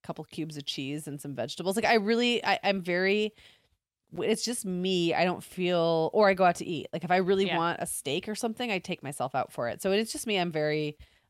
couple cubes of cheese and some vegetables like i really I, i'm very it's just me i don't feel or i go out to eat like if i really yeah. want a steak or something i take myself out for it so it's just me i'm very i